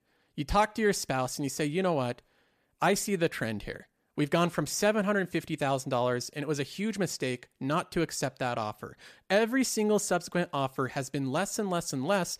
You talk to your spouse and you say, you know what, I see the trend here. We've gone from $750,000 and it was a huge mistake not to accept that offer. Every single subsequent offer has been less and less and less